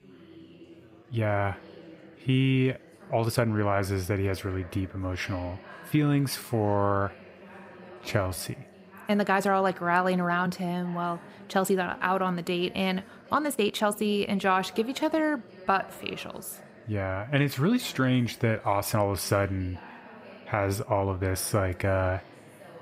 Yeah. He all of a sudden realizes that he has really deep emotional feelings for Chelsea. And the guys are all like rallying around him while Chelsea's out on the date. And on this date, Chelsea and Josh give each other butt facials. Yeah. And it's really strange that Austin all of a sudden has all of this, like, uh